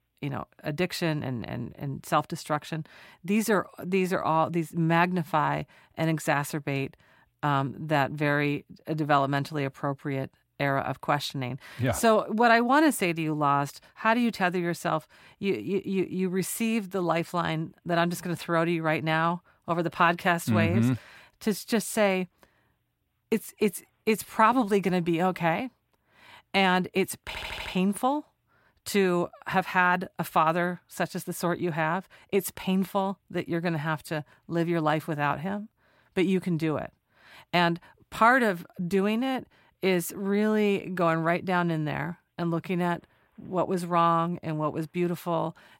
you know, addiction and, and, and self destruction. These are these are all these magnify and exacerbate um, that very developmentally appropriate era of questioning. Yeah. So what I want to say to you, Lost, how do you tether yourself? You you, you received the lifeline that I'm just gonna to throw to you right now over the podcast waves mm-hmm. to just say it's, it's, it's probably gonna be okay and it's painful to have had a father such as the sort you have it's painful that you're going to have to live your life without him but you can do it and part of doing it is really going right down in there and looking at what was wrong and what was beautiful